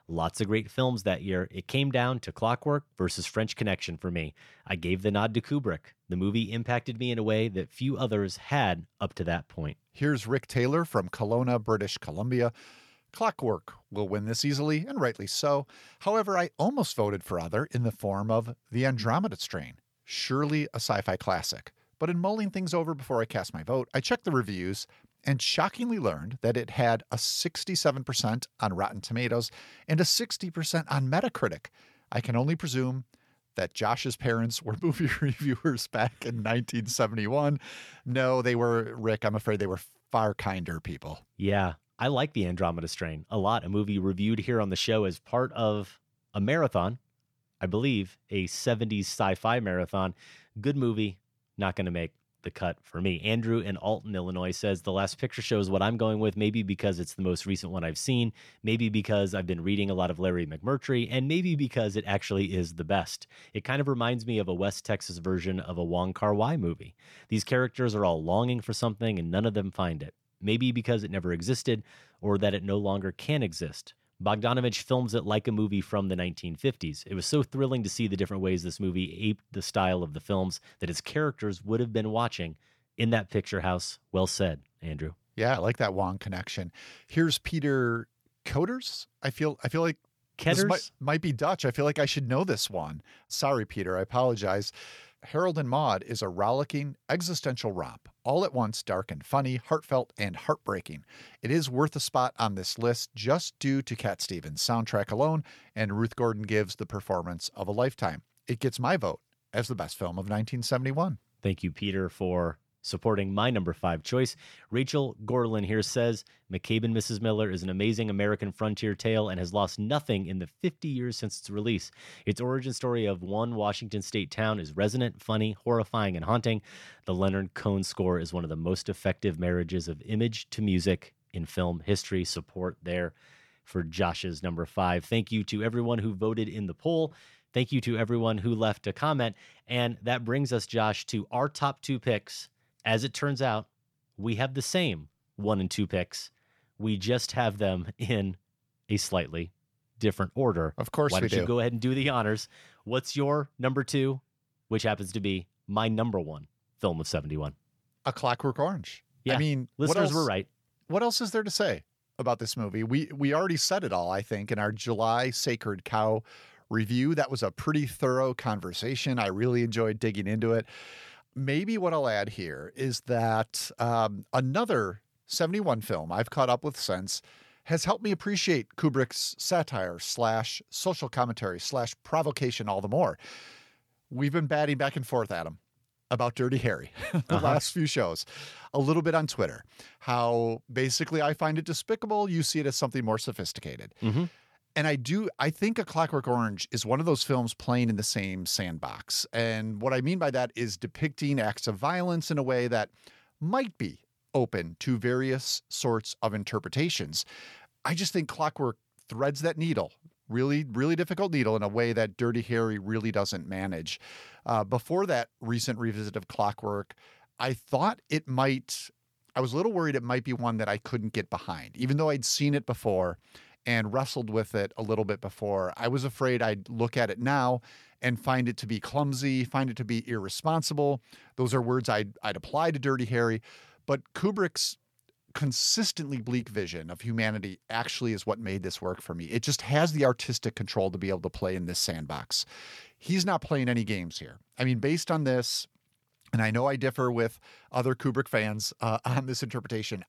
lots of great films that year. It came down to Clockwork versus French Connection for me. I gave the nod to Kubrick. The movie impacted me in a way that few others had up to that point. Here's Rick Taylor from Kelowna, British Columbia. Clockwork will win this easily, and rightly so. However, I almost voted for Other in the form of The Andromeda Strain, surely a sci fi classic. But in mulling things over before I cast my vote, I checked the reviews and shockingly learned that it had a 67% on rotten tomatoes and a 60% on metacritic i can only presume that josh's parents were movie reviewers back in 1971 no they were rick i'm afraid they were far kinder people yeah i like the andromeda strain a lot a movie reviewed here on the show as part of a marathon i believe a 70s sci-fi marathon good movie not going to make the cut for me. Andrew in Alton, Illinois says the last picture shows what I'm going with. Maybe because it's the most recent one I've seen. Maybe because I've been reading a lot of Larry McMurtry, and maybe because it actually is the best. It kind of reminds me of a West Texas version of a Wong Kar Wai movie. These characters are all longing for something, and none of them find it. Maybe because it never existed, or that it no longer can exist. Bogdanovich films it like a movie from the nineteen fifties. It was so thrilling to see the different ways this movie aped the style of the films that its characters would have been watching in that picture house. Well said, Andrew. Yeah, I like that wong connection. Here's Peter Coders. I feel I feel like Ketters? this might, might be dutch i feel like i should know this one sorry peter i apologize harold and maude is a rollicking existential romp all at once dark and funny heartfelt and heartbreaking it is worth a spot on this list just due to cat stevens soundtrack alone and ruth gordon gives the performance of a lifetime it gets my vote as the best film of 1971 thank you peter for Supporting my number five choice. Rachel Gorlin here says McCabe and Mrs. Miller is an amazing American frontier tale and has lost nothing in the 50 years since its release. Its origin story of one Washington state town is resonant, funny, horrifying, and haunting. The Leonard Cohn score is one of the most effective marriages of image to music in film history. Support there for Josh's number five. Thank you to everyone who voted in the poll. Thank you to everyone who left a comment. And that brings us, Josh, to our top two picks. As it turns out, we have the same one and two picks. We just have them in a slightly different order. Of course, Why we don't do. you go ahead and do the honors. What's your number 2, which happens to be my number 1 film of 71? A Clockwork Orange. Yeah. I mean, listeners else, were right. What else is there to say about this movie? We we already said it all, I think, in our July Sacred Cow review. That was a pretty thorough conversation. I really enjoyed digging into it. Maybe what I'll add here is that um, another 71 film I've caught up with since has helped me appreciate Kubrick's satire slash social commentary slash provocation all the more. We've been batting back and forth, Adam, about Dirty Harry uh-huh. the last few shows, a little bit on Twitter. How basically I find it despicable, you see it as something more sophisticated. Mm-hmm. And I do, I think A Clockwork Orange is one of those films playing in the same sandbox. And what I mean by that is depicting acts of violence in a way that might be open to various sorts of interpretations. I just think Clockwork threads that needle, really, really difficult needle, in a way that Dirty Harry really doesn't manage. Uh, before that recent revisit of Clockwork, I thought it might, I was a little worried it might be one that I couldn't get behind, even though I'd seen it before. And wrestled with it a little bit before. I was afraid I'd look at it now and find it to be clumsy, find it to be irresponsible. Those are words I'd I'd apply to Dirty Harry, but Kubrick's consistently bleak vision of humanity actually is what made this work for me. It just has the artistic control to be able to play in this sandbox. He's not playing any games here. I mean, based on this, and I know I differ with other Kubrick fans uh, on this interpretation.